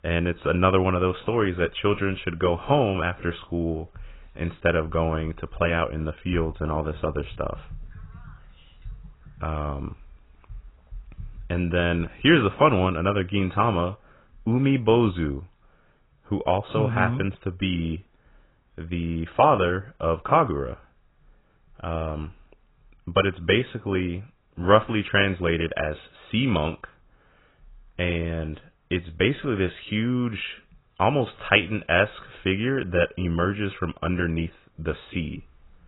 And it's another one of those stories that children should go home after school instead of going to play out in the fields and all this other stuff. Um and then here's the fun one, another Gintama, Umi Bozu, who also mm-hmm. happens to be the father of Kagura. Um but it's basically roughly translated as sea monk and it's basically this huge almost titan-esque figure that emerges from underneath the sea.